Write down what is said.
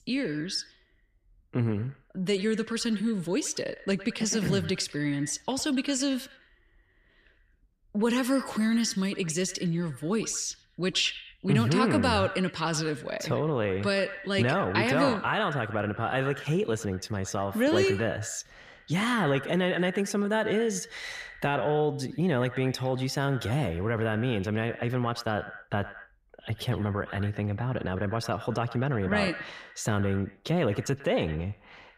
ears, mm-hmm. that you're the person who voiced it, like because of lived experience, also because of whatever queerness might exist in your voice, which we don't mm-hmm. talk about in a positive way. Totally, but like, no, we I don't. A, I don't talk about it. In a po- I like hate listening to myself really? like this. Yeah, like, and I, and I think some of that is that old, you know, like being told you sound gay, whatever that means. I mean, I, I even watched that that I can't remember anything about it now, but I watched that whole documentary about right. sounding gay. Like, it's a thing.